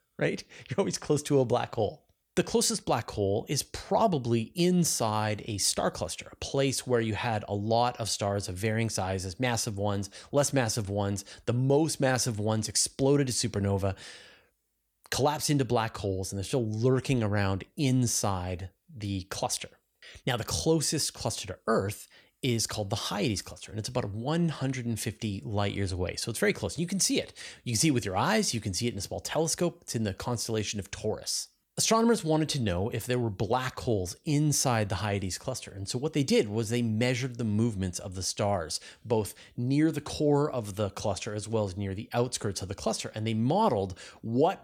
right? You're always close to a black hole. The closest black hole is probably inside a star cluster, a place where you had a lot of stars of varying sizes massive ones, less massive ones. The most massive ones exploded to supernova, collapsed into black holes, and they're still lurking around inside the cluster. Now, the closest cluster to Earth. Is called the Hyades cluster. And it's about 150 light years away. So it's very close. And you can see it. You can see it with your eyes, you can see it in a small telescope. It's in the constellation of Taurus. Astronomers wanted to know if there were black holes inside the Hyades cluster. And so what they did was they measured the movements of the stars, both near the core of the cluster as well as near the outskirts of the cluster, and they modeled what